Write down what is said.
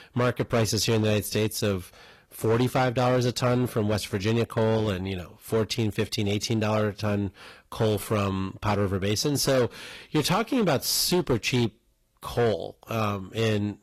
market prices here in the united states of $45 a ton from west virginia coal and you know $14 $15 $18 a ton coal from powder river basin so you're talking about super cheap coal um, in